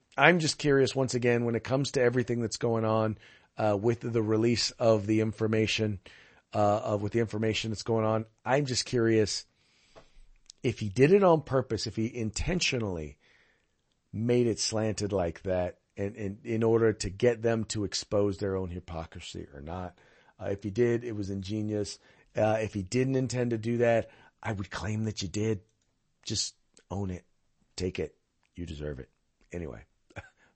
I'm just curious once again when it comes to everything that's going on uh, with the release of the information uh, of with the information that's going on I'm just curious if he did it on purpose if he intentionally made it slanted like that and, and, and in order to get them to expose their own hypocrisy or not uh, if he did it was ingenious. Uh, if he didn't intend to do that, I would claim that you did. Just own it. Take it. You deserve it. Anyway,